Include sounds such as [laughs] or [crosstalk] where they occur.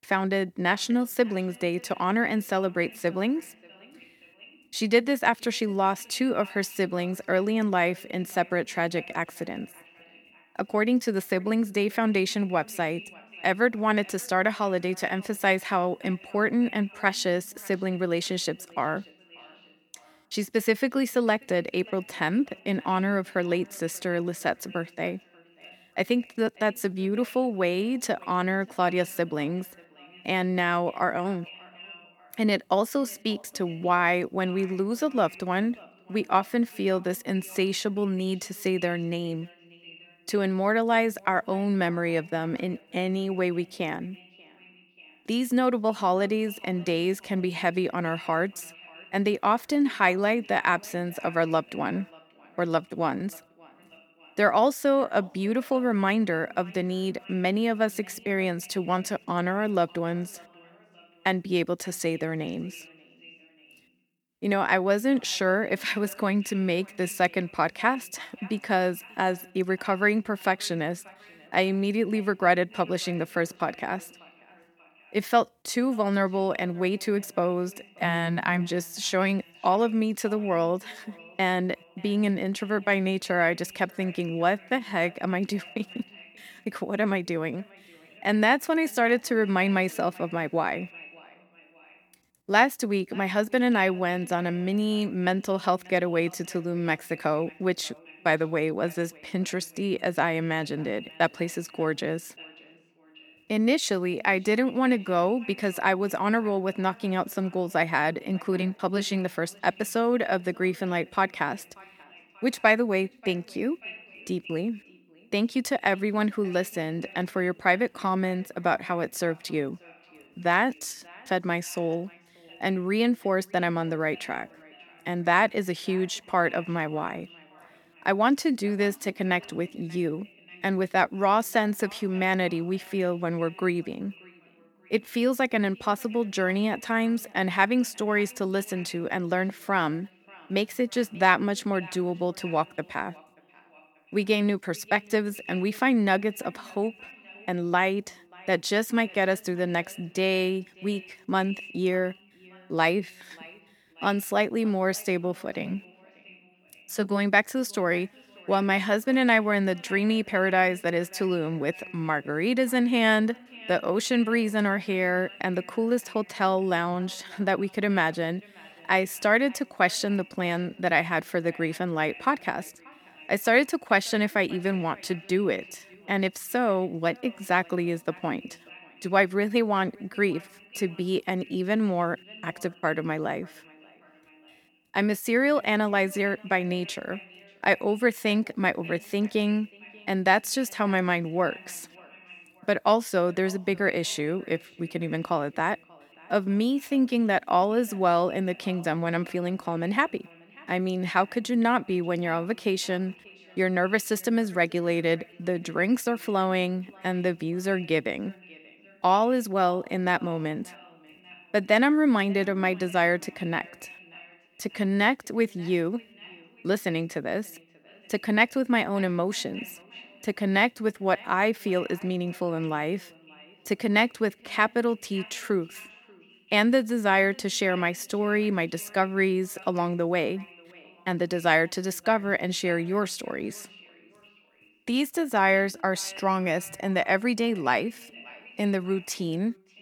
founded National Siblings Day to honor and celebrate siblings? She did this after she lost two of her siblings early in life in separate tragic accidents. According to the Siblings Day Foundation website, Evert wanted to start a holiday to emphasize how important and precious sibling relationships are. She specifically selected April 10th in honor of her late sister Lisette's birthday. I think that that's a beautiful way to honor Claudia's siblings and now our own. And it also speaks to why when we lose a loved one, we often feel this insatiable need to say their name, to immortalize our own memory of them in any way we can. These notable holidays and days can be heavy on our hearts and they often highlight the absence of our loved one or loved ones they're also a beautiful reminder of the need many of us experience to want to honor our loved ones and be able to say their names. you know i wasn't sure if i was going to make this second podcast because as a recovering perfectionist i immediately regretted publishing the first podcast it felt too vulnerable and way too exposed and i'm just showing all of me to the world and being an introvert by nature i just kept thinking what the heck am i doing [laughs] like what am i doing and that's when i started to remind myself of my why. last week my husband and i went on a mini mental health getaway to tulum mexico which by the way was as pinteresty as i imagined it that place is gorgeous. Initially, I didn't want to go because I was on a roll with knocking out some goals I had, including publishing the first episode of the Grief and Light podcast, which, by the way, thank you deeply. Thank you to everyone who listened and for your private comments about how it served you. That fed my soul and reinforced that I'm on the right track. And that is a huge part of my why. I want to do this to connect with you. And with that raw sense of humanity we feel when we're grieving, it feels like an impossible journey at times, and having stories to listen to and learn from makes it just that much more doable to walk the path. We gain new perspectives and we find nuggets of hope and light that just might get us through the next day, week, month, year, life on slightly more stable footing. So, going back to the story, while my husband and I were in the dreamy paradise that is Tulum with margaritas in hand, the ocean breeze in our hair, and the coolest hotel lounge that we could imagine, I started to question the plan that I had for the Grief and Light podcast. I started to question if I even want to do it. And if so, what exactly is the point? Do I really want grief to be an even more active part of my life? I'm a serial analyzer by nature. I overthink my overthinking, and that's just how my mind works. But also, there's a bigger issue, if we can even call it that, of me thinking that all is well in the kingdom when I'm feeling calm and happy. I mean, how could you not be when you're on vacation, your nervous system is regulated, the drinks are flowing, and the views are giving? All is well in that moment. But then I'm reminded of my desire to connect, to connect with you. Listening to this, to connect with my own emotions, to connect with what I feel is meaningful in life, to connect with capital T truth, and the desire to share my story, my discoveries along the way, and the desire to discover and share your stories. These desires are strongest in the everyday life, in the routine.